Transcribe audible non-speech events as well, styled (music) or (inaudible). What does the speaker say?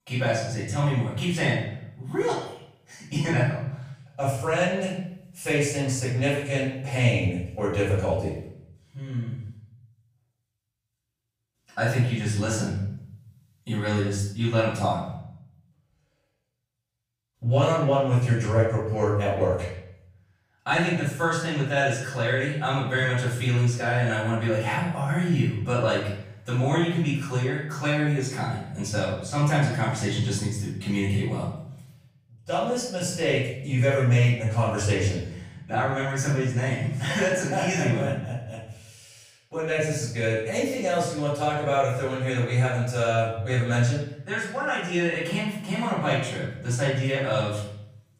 Keep asking, say, tell me more. Keep saying, really? (laughs) you know? A friend facing significant pain or difficulty. Hmm i think you just listen you really just you let them talk one-on-one with your direct report at work i think the first thing with that is clarity i'm a very much a feelings guy and i want to be like how are you but like the more you can be clear clarity is kind and so sometimes a conversation just needs to communicate well dumbest mistake you've ever made in a conversation not remembering somebody's name (laughs) that's an easy one (laughs) index, well, this is good. Anything else you want to talk about or throw in here that we haven't uh, we haven't mentioned? There's one idea that it came came on a bike trip. This idea of